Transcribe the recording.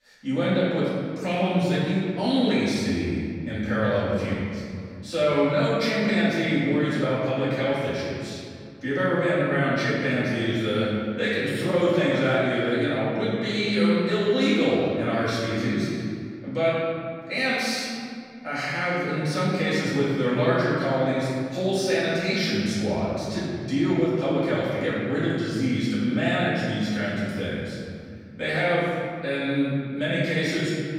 you end up with problems that you only see in parallel with humans so no chimpanzee worries about public health issues if you've ever been around chimpanzees uh, they can throw things at you that you know would be um, illegal in our species but ants have in some cases with their larger colonies, whole sanitation squads to deal with public health, to get rid of disease, to manage these kinds of things. They have in many cases